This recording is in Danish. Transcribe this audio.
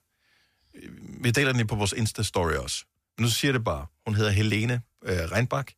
Vi deler den på vores Insta-story også. Men nu siger det bare. Hun hedder Helene øh, Reinbach,